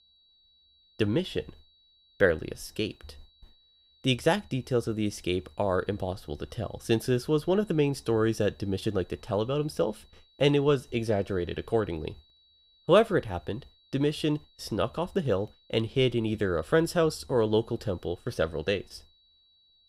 Domitian barely escaped. The exact details of the escape are impossible to tell, since this was one of the main stories that Domitian liked to tell about himself, and it was exaggerated accordingly. However, it happened, Domitian snuck off the hill and hid in either a friend's house or a local temple for several days.